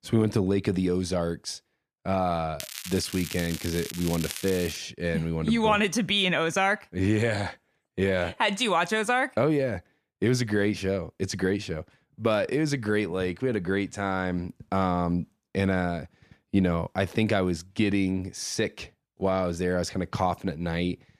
So we went to Lake of the Ozarks uh, this weekend because we wanted to fish and we wanted you to. You wanted bo- to be in Ozark? Yeah. Yeah. How, do you watch Ozark? Oh, yeah. It was a great show. It's a great show. But it was a great lake. We had a great time. Um, and, uh, you know, I think I was getting sick while I was there. I was kind of coughing at night.